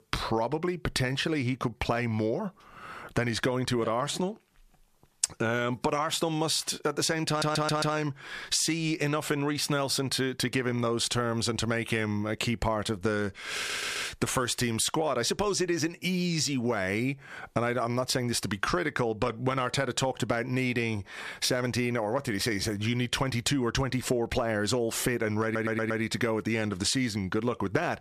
probably potentially he could play more than he's going to at Arsenal. Um, but Arsenal must, at the same time, see enough in Reese Nelson to, to give him those terms and to make him a key part of the the first team squad. I suppose it is an easy way, and I, I'm not saying this to be critical, but when Arteta talked about needing 17, or what did he say? He said, you need 22 or 24 players all fit and ready to go at the end of the season. Good luck with that.